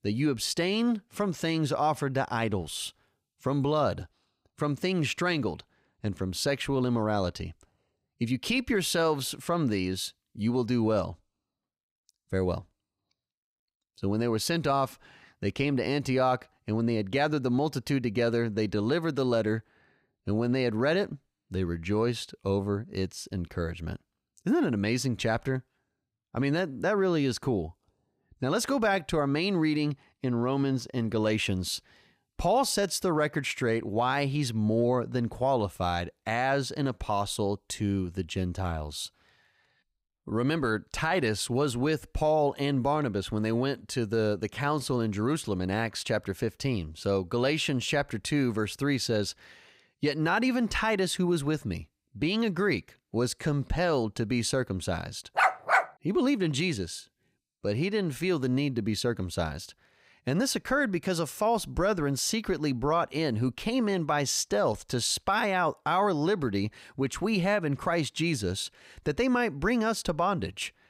that you abstain from things offered to idols, from blood, from things strangled, and from sexual immorality. If you keep yourselves from these, you will do well. Farewell. So when they were sent off, they came to Antioch, and when they had gathered the multitude together, they delivered the letter, and when they had read it, they rejoiced over its encouragement. Isn't that an amazing chapter? I mean, that, that really is cool. Now, let's go back to our main reading in Romans and Galatians. Paul sets the record straight why he's more than qualified as an apostle to the Gentiles. Remember, Titus was with Paul and Barnabas when they went to the, the council in Jerusalem in Acts chapter 15. So, Galatians chapter 2, verse 3 says, Yet not even Titus, who was with me, being a Greek, was compelled to be circumcised. He believed in Jesus, but he didn't feel the need to be circumcised. And this occurred because of false brethren secretly brought in who came in by stealth to spy out our liberty, which we have in Christ Jesus, that they might bring us to bondage,